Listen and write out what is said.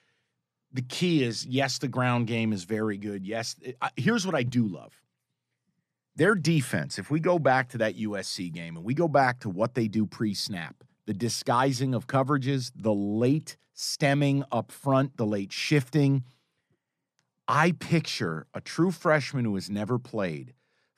The key is yes, the ground game is very good. Yes, here's what I do love their defense. If we go back to that USC game and we go back to what they do pre snap, the disguising of coverages, the late stemming up front, the late shifting, I picture a true freshman who has never played.